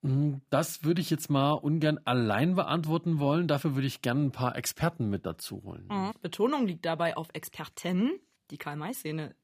Das würde ich jetzt mal ungern allein beantworten wollen. Dafür würde ich gerne ein paar Experten mit dazu holen. Mhm. Betonung liegt dabei auf Experten. Die Karl-May-Szene